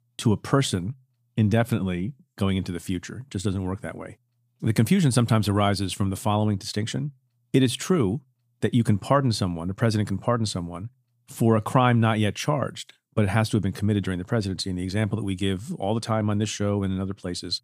to a person indefinitely going into the future. it just doesn't work that way. the confusion sometimes arises from the following distinction. it is true that you can pardon someone, the president can pardon someone, for a crime not yet charged, but it has to have been committed during the presidency. and the example that we give all the time on this show and in other places